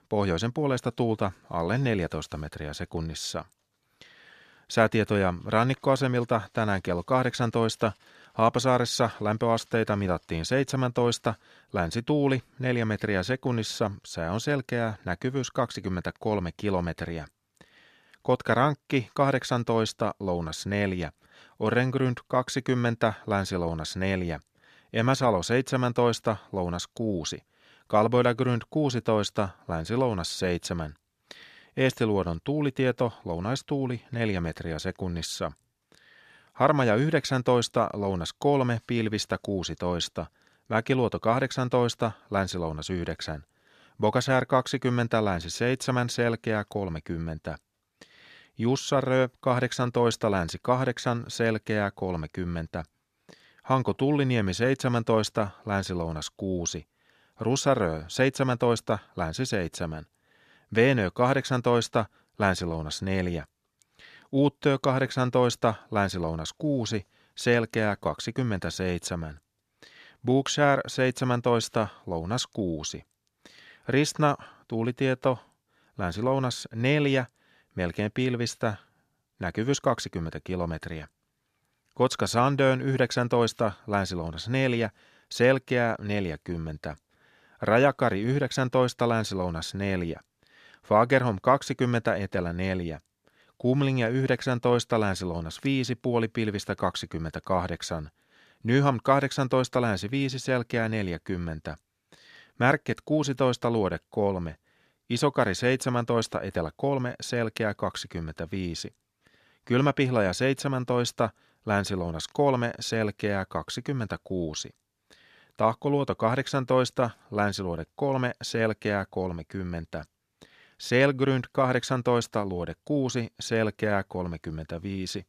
pohjoisen puolesta tuulta alle 14 metriä sekunnissa. Säätietoja rannikkoasemilta tänään kello 18. Haapasaaressa lämpöasteita mitattiin 17, länsituuli 4 metriä sekunnissa, sää on selkeää, näkyvyys 23 kilometriä. Kotkarankki 18, lounas 4, Orrengrynd 20, länsi lounas 4, Emäsalo 17, lounas 6, kalboida 16, länsi lounas 7. Eestiluodon tuulitieto, lounaistuuli 4 metriä sekunnissa. Harmaja 19, Lounas 3, Pilvistä 16, Väkiluoto 18, Länsi 9, Bokasär 20, Länsi 7, Selkeä 30, Jussarö 18, Länsi 8, Selkeä 30, Hanko Tulliniemi 17, Länsi Lounas 6, Russarö 17, Länsi 7, Veenö 18, Länsi 4. Uuttö 18, Länsi-Lounas 6, Selkeä 27. Buksäär 17, Lounas 6. Ristna, tuulitieto, Länsi-Lounas 4, melkein pilvistä, näkyvyys 20 km. Kotska-Sandöön 19, länsi 4, Selkeä 40. Rajakari 19, Länsi-Lounas 4. Fagerholm 20, Etelä 4 ja 19, länsi 5, puoli pilvistä 28. Nyham 18, länsi 5, selkeää 40. Märkket 16, luode 3. Isokari 17, etelä 3, selkeää 25. Kylmäpihlaja 17, länsi 3, selkeää 26. Tahkoluoto 18, länsi 3, selkeää 30. Selgründ 18, luode 6, selkeä 35.